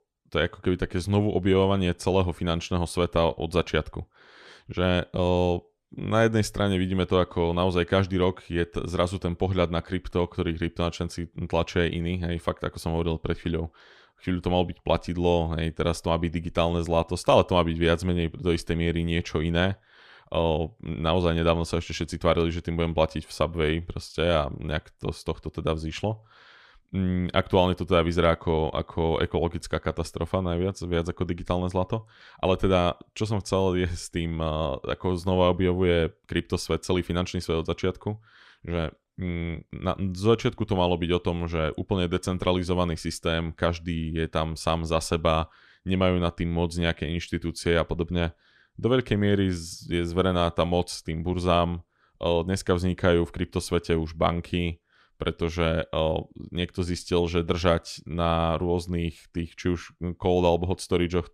to je ako keby také znovu objevovanie celého finančného sveta od začiatku. Že, oh, na jednej strane vidíme to ako naozaj každý rok je t- zrazu ten pohľad na krypto, ktorý kryptonáčenci tlačia iný. Hej, fakt, ako som hovoril pred chvíľou, chvíľu to malo byť platidlo, hej, teraz to má byť digitálne zlato, stále to má byť viac, menej do istej miery niečo iné naozaj nedávno sa ešte všetci tvárili, že tým budem platiť v Subway a nejak to z tohto teda vzýšlo. Aktuálne to teda vyzerá ako, ako, ekologická katastrofa najviac, viac ako digitálne zlato. Ale teda, čo som chcel je s tým, ako znova objavuje kryptosvet, celý finančný svet od začiatku, že na začiatku to malo byť o tom, že úplne decentralizovaný systém, každý je tam sám za seba, nemajú na tým moc nejaké inštitúcie a podobne do veľkej miery je zverená tá moc tým burzám. Dneska vznikajú v kryptosvete už banky, pretože niekto zistil, že držať na rôznych tých, či už cold alebo hot storage